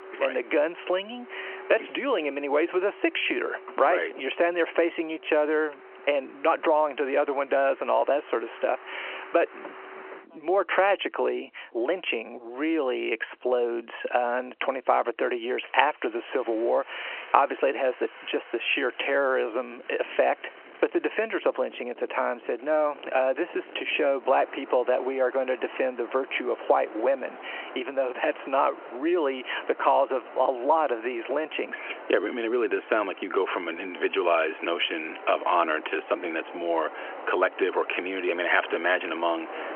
right. the gun slinging that's dueling in many ways with a six shooter right? right you're standing there facing each other and not drawing until the other one does and all that sort of stuff but more tragically lynching really explodes on uh, 25 or 30 years after the civil war obviously it has the, just the sheer terrorism effect but the defenders of lynching at the time said no uh, this is to show black people that we are going to defend the virtue of white women even though that's not really the cause of a lot of these lynchings. yeah i mean it really does sound like you go from an individualized notion of honor to something that's more collective or community. I mean, I have to imagine among